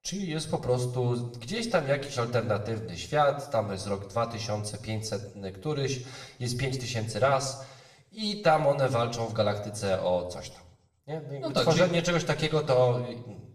Czyli jest po prostu gdzieś tam jakiś alternatywny świat, tam jest rok 2500, któryś, jest 5000 raz, i tam one walczą w galaktyce o coś tam. Nie? No no tak, tworzenie czyli... czegoś takiego to.